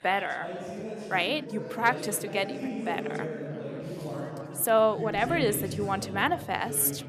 better, right? You practice to get even better. So whatever it is that you want to manifest